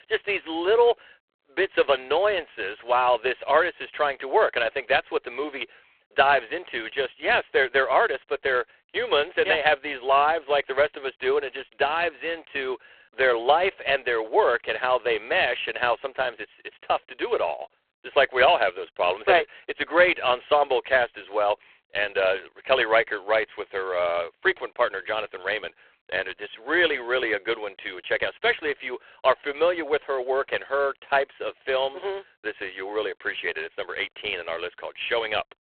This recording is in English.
Just these little bits of annoyances while this artist is trying to work. And I think that's what the movie dives into. Just, yes, they're, they're artists, but they're humans, and yeah. they have these lives like the rest of us do. And it just dives into their life and their work and how they mesh, and how sometimes it's, it's tough to do it all, just like we all have those problems. Right. And it's, it's a great ensemble cast as well. And uh, Kelly Reichert writes with her uh, frequent partner, Jonathan Raymond and it's just really really a good one to check out especially if you are familiar with her work and her types of films mm-hmm. this is you'll really appreciate it it's number 18 on our list called showing up